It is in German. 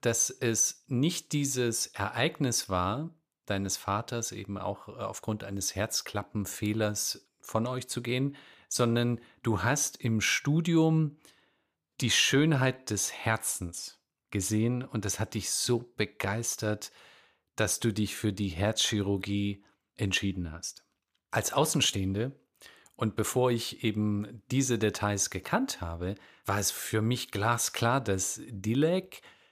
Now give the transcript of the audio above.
dass es nicht dieses Ereignis war, deines Vaters eben auch aufgrund eines Herzklappenfehlers von euch zu gehen sondern du hast im Studium die Schönheit des Herzens gesehen und das hat dich so begeistert, dass du dich für die Herzchirurgie entschieden hast. Als Außenstehende, und bevor ich eben diese Details gekannt habe, war es für mich glasklar, dass Dilek